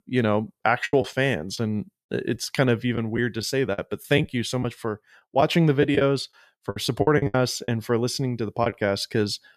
you know, actual fans and it's kind of even weird to say that, but thank you so much for watching the videos, for supporting us and for listening to the podcast cuz